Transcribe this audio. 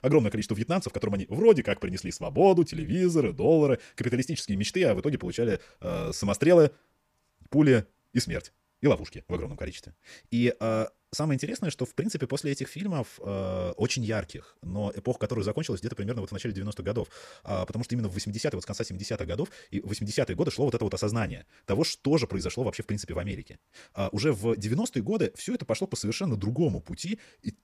Огромное количество вьетнамцев Которым они вроде как принесли свободу Телевизоры, доллары Капиталистические мечты А в итоге получали э, самострелы Пули И смерть И ловушки в огромном количестве И... Э, Самое интересное, что, в принципе, после этих фильмов э, очень ярких, но эпоха, которая закончилась где-то примерно вот в начале 90-х годов, э, потому что именно в 80-е, вот с конца 70-х годов, и в 80-е годы шло вот это вот осознание того, что же произошло вообще, в принципе, в Америке. А уже в 90-е годы все это пошло по совершенно другому пути, и